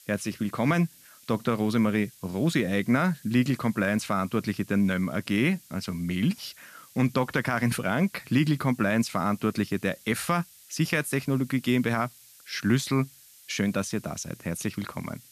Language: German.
Herzlich willkommen, Dr. Rosemarie Rosi-Eigner, Legal Compliance Verantwortliche der NöM AG, also Milch. Und Dr. Karin Frank, Legal Compliance Verantwortliche der EFA Sicherheitstechnologie GmbH, Schlüssel, schön, dass ihr da seid. Herzlich willkommen.